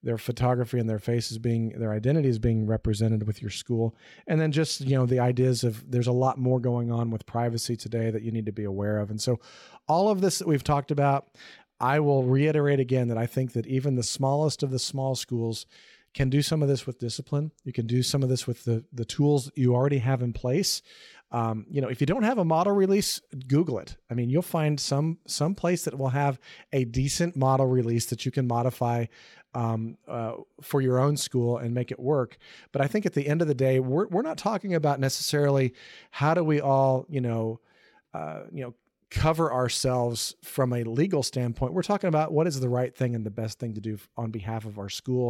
their photography and their face is being their identity is being represented with your school. And then just, you know, the ideas of there's a lot more going on with privacy today that you need to be aware of. And so all of this that we've talked about, I will reiterate again that I think that even the smallest of the small schools. Can do some of this with discipline. You can do some of this with the the tools you already have in place. Um, you know, if you don't have a model release, Google it. I mean, you'll find some, some place that will have a decent model release that you can modify um, uh, for your own school and make it work. But I think at the end of the day, we're we're not talking about necessarily how do we all you know uh, you know. Cover ourselves from a legal standpoint. We're talking about what is the right thing and the best thing to do on behalf of our school